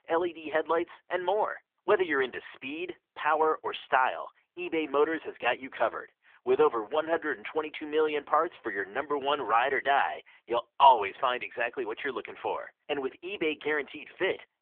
LED headlights, and more. Whether you're into speed, power, or style, eBay Motors has got you covered. With over 122 million parts for your number one ride or die, you'll always find exactly what you're looking for. And with eBay Guaranteed Fit,